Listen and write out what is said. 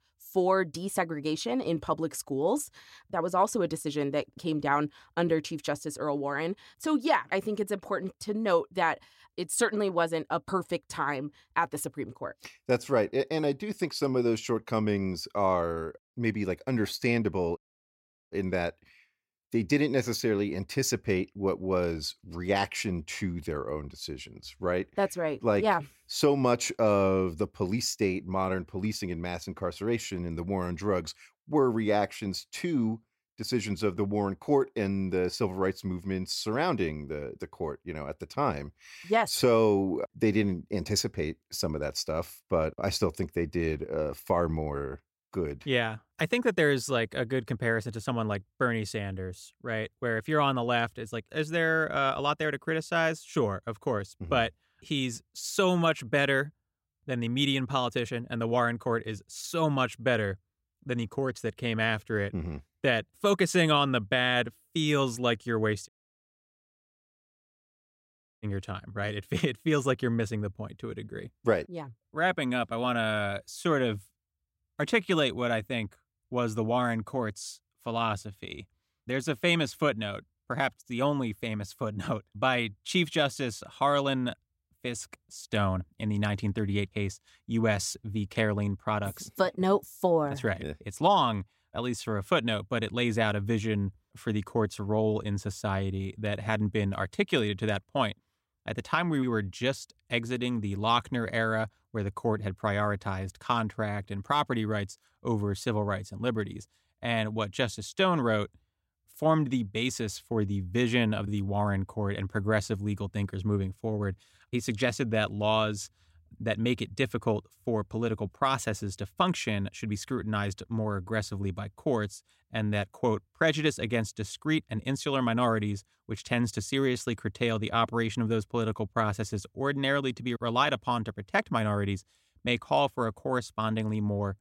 For desegregation in public schools. That was also a decision that came down under Chief Justice Earl Warren. So, yeah, I think it's important to note that it certainly wasn't a perfect time at the Supreme Court. That's right. And I do think some of those shortcomings are maybe like understandable in that. They didn't necessarily anticipate what was reaction to their own decisions, right? That's right. Like, yeah. so much of the police state, modern policing, and mass incarceration, and the war on drugs, were reactions to decisions of the Warren Court and the civil rights movements surrounding the the court, you know, at the time. Yes. So they didn't anticipate some of that stuff, but I still think they did uh, far more good. Yeah. I think that there's like a good comparison to someone like Bernie Sanders, right? Where if you're on the left, it's like, is there uh, a lot there to criticize? Sure, of course. Mm-hmm. But he's so much better than the median politician, and the Warren Court is so much better than the courts that came after it mm-hmm. that focusing on the bad feels like you're wasting your time, right? It, fe- it feels like you're missing the point to a degree, right? Yeah. Wrapping up, I want to sort of articulate what I think was the Warren Court's. Philosophy. There's a famous footnote, perhaps the only famous footnote, by Chief Justice Harlan Fisk Stone in the 1938 case, US v. Caroline Products. Footnote four. That's right. Yeah. It's long, at least for a footnote, but it lays out a vision for the court's role in society that hadn't been articulated to that point. At the time, we were just exiting the Lochner era where the court had prioritized contract and property rights over civil rights and liberties. And what Justice Stone wrote formed the basis for the vision of the Warren Court and progressive legal thinkers moving forward. He suggested that laws that make it difficult for political processes to function should be scrutinized more aggressively by courts, and that, quote, prejudice against discrete and insular minorities, which tends to seriously curtail the operation of those political processes ordinarily to be relied upon to protect minorities, may call for a correspondingly more